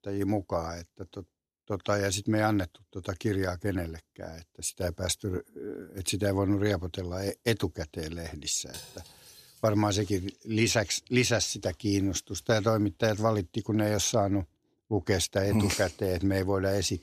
mukaan. Että to, tota, ja sitten me ei annettu tota kirjaa kenellekään, että sitä ei, päästy, että sitä ei voinut riepotella etukäteen lehdissä. Että varmaan sekin lisäksi, lisäsi sitä kiinnostusta, ja toimittajat valitti, kun ne ei ole saanut lukea sitä etukäteen, että me ei voida